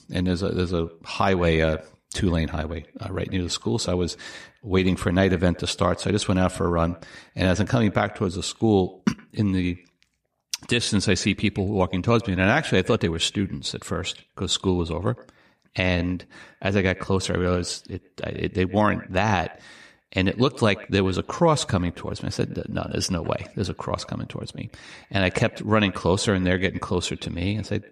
and there's a, there's a highway, a two lane highway uh, right near the school. So I was waiting for a night event to start. So I just went out for a run, and as I'm coming back towards the school in the Distance, I see people walking towards me. And actually, I thought they were students at first because school was over. And as I got closer, I realized it, it, they weren't that. And it looked like there was a cross coming towards me. I said, No, there's no way. There's a cross coming towards me. And I kept running closer, and they're getting closer to me. I said,